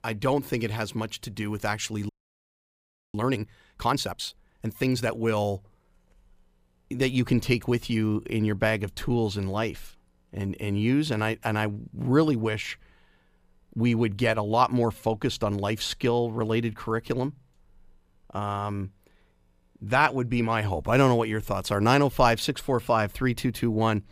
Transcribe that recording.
I don't think it has much to do with actually learning concepts and things that will. That you can take with you in your bag of tools in life and, and use, and I and I really wish we would get a lot more focused on life skill related curriculum. Um, that would be my hope. I don't know what your thoughts are. 905 645